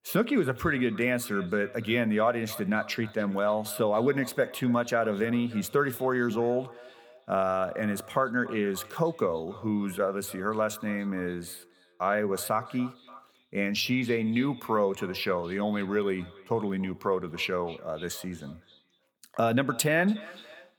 Snooky was a pretty good dancer, but again, the audience did not treat them well. So I wouldn't expect too much out of any. He's 34 years old. Uh, and his partner is coco who's uh, let's see her last name is iwasaki and she's a new pro to the show the only really totally new pro to the show uh, this season uh, number 10